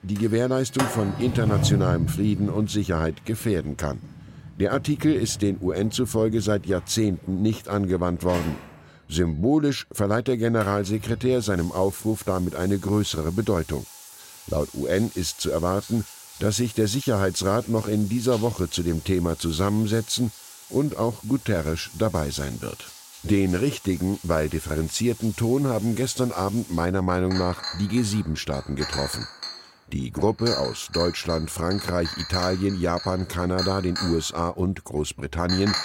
die Gewährleistung von internationalem Frieden und Sicherheit gefährden kann. Der Artikel ist den UN zufolge seit Jahrzehnten nicht angewandt worden. Symbolisch verleiht der Generalsekretär seinem Aufruf damit eine größere Bedeutung. Laut UN ist zu erwarten, dass sich der Sicherheitsrat noch in dieser Woche zu dem Thema zusammensetzen und auch guterisch dabei sein wird. Den richtigen, weil differenzierten Ton haben gestern Abend meiner Meinung nach die G7-Staaten getroffen. Die Gruppe aus Deutschland, Frankreich, Italien, Japan, Kanada, den USA und Großbritannien